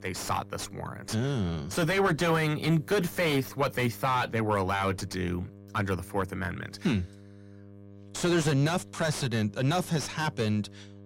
they sought this warrant. Oh. So they were doing in good faith what they thought they were allowed to do under the Fourth Amendment. Hmm. So there's enough precedent, enough has happened.